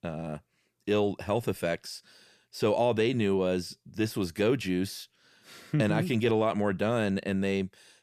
uh, ill health effects. So all they knew was this was go juice Mm -hmm. and I can get a lot more done. And they,